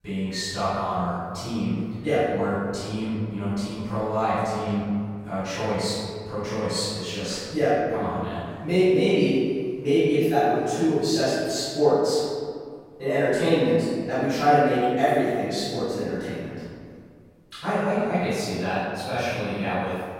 being stuck on our team yeah or team you know team pro life team uh choice pro choice it's just yeah come on man maybe maybe it's that we're too obsessed with sports and entertainment that we try to make everything sports and entertainment I, I, I could see that, especially yeah with